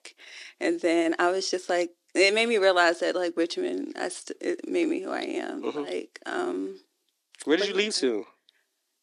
and then i was just like it made me realize that like richmond i st- it made me who i am mm-hmm. like um where did you leave to